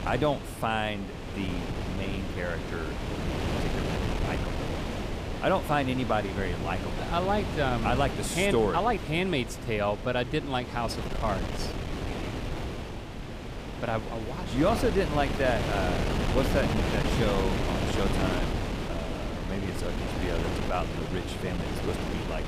I don't find the main character particularly likable, and I don't find anybody very likable. I, I liked. Um, I liked the hand, story. I liked Handmaid's Tale, but I didn't like House of Cards at the beginning. But I, I watched. You a lot also of didn't like that. Uh, what's that? That show on Showtime, uh, or maybe it's HBO. That's about the rich family. That's supposed to be